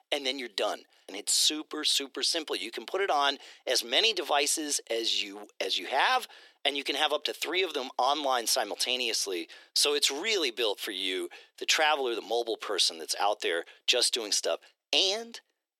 and then you're done and it's super super simple you can put it on as many devices as you as you have and you can have up to three of them online simultaneously so it's really built for you the traveler the mobile person that's out there just doing stuff and